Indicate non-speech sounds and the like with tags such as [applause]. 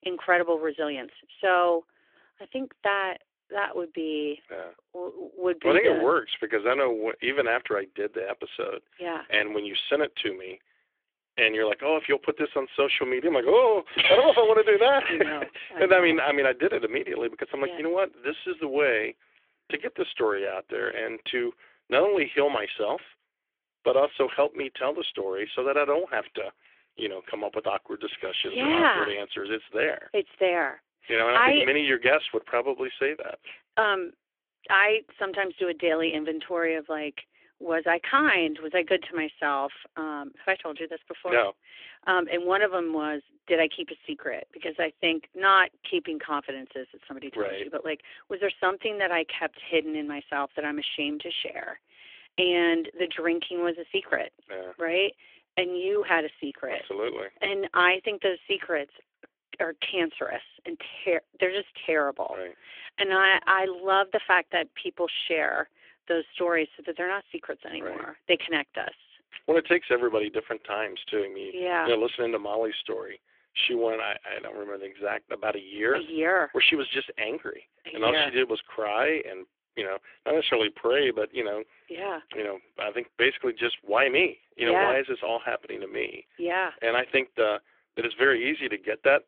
incredible resilience. So I think that that would be, yeah. w- would be, well, I think the, it works because I know wh- even after I did the episode yeah. and when you sent it to me and you're like, Oh, if you'll put this on social media, I'm like, Oh, I don't know if I want to do that. [laughs] I know, I [laughs] and know. I mean, I mean, I did it immediately because I'm like, yeah. you know what? This is the way to get the story out there yeah. and to not only heal myself, but also help me tell the story so that I don't have to, you know, come up with awkward discussions yeah. or awkward answers. It's there. It's there. You know, and I, I think many of your guests would probably say that. Um, I sometimes do a daily inventory of like: Was I kind? Was I good to myself? Um, Have I told you this before? No. Um, and one of them was: Did I keep a secret? Because I think not keeping confidences that somebody tells right. you, but like, was there something that I kept hidden in myself that I'm ashamed to share? And the drinking was a secret, yeah. right? And you had a secret, absolutely. And I think those secrets are cancerous and ter- they're just terrible. Right. And I I love the fact that people share those stories so that they're not secrets anymore. Right. They connect us. Well, it takes everybody different times too. I mean, yeah, you know, listening to Molly's story, she went. I I don't remember the exact about a year, a year, where she was just angry a and year. all she did was cry and. You know, not necessarily pray, but you know, yeah, you know, I think basically just why me? You know, yeah. why is this all happening to me? Yeah. And I think the, that it's very easy to get that,